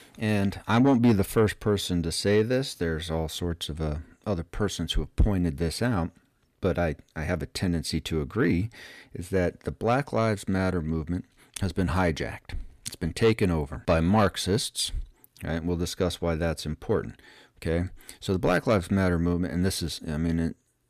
and i won't be the first person to say this there's all sorts of uh, other persons who have pointed this out but i i have a tendency to agree is that the black lives matter movement has been hijacked it's been taken over by marxists right and we'll discuss why that's important okay so the black lives matter movement and this is i mean it